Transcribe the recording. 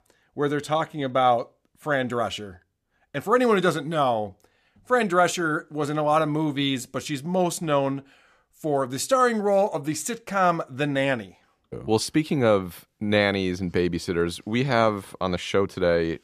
where they're talking about Fran Drescher. And for anyone who doesn't know, Fran Drescher was in a lot of movies, but she's most known for the starring role of the sitcom The Nanny. Well, speaking of nannies and babysitters, we have on the show today.